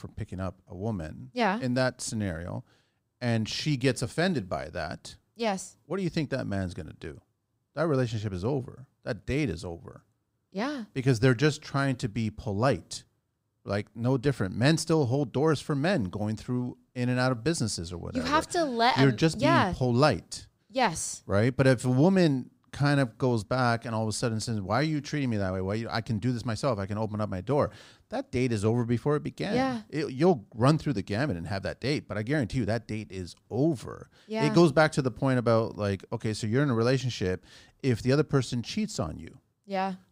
picking up a woman, yeah. In that scenario, and she gets offended by that, yes. What do you think that man's gonna do? That relationship is over, that date is over, yeah, because they're just trying to be polite, like no different. Men still hold doors for men going through in and out of businesses or whatever. You have to let you're just um, being yeah. polite, yes, right? But if a woman kind of goes back and all of a sudden says why are you treating me that way why you, I can do this myself I can open up my door that date is over before it began yeah. it, you'll run through the gamut and have that date but I guarantee you that date is over yeah. it goes back to the point about like okay so you're in a relationship if the other person cheats on you yeah